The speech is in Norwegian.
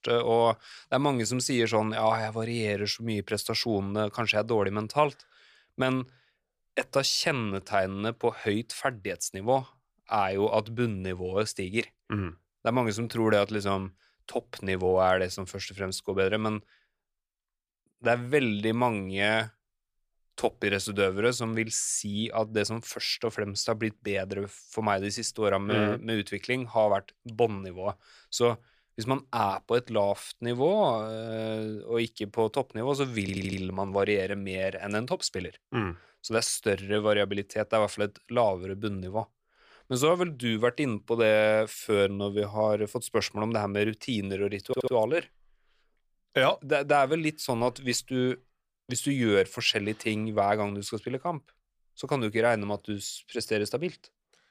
og Det er mange som sier sånn, ja, jeg varierer så mye i prestasjonene, kanskje jeg er dårlig mentalt. Men et av kjennetegnene på høyt ferdighetsnivå er jo at bunnivået stiger. Mm. Det er mange som tror det at liksom, toppnivået er det som først og fremst går bedre, men det er veldig mange som vil si at det som først og fremst har blitt bedre for meg de siste åra med, mm. med utvikling, har vært bunnivået. Så hvis man er på et lavt nivå øh, og ikke på toppnivå, så vil man variere mer enn en toppspiller. Mm. Så det er større variabilitet. Det er i hvert fall et lavere bunnivå. Men så har vel du vært inne på det før når vi har fått spørsmål om det her med rutiner og ritualer. Ja, det, det er vel litt sånn at hvis du hvis du gjør forskjellige ting hver gang du skal spille kamp, så kan du ikke regne med at du presterer stabilt.